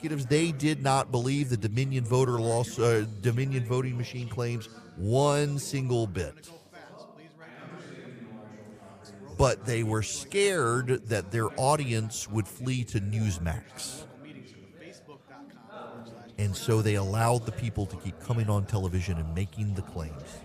they did not believe the Dominion voter laws, uh, Dominion voting machine claims one single bit but they were scared that their audience would flee to Newsmax and so they allowed the people to keep coming on television and making the claims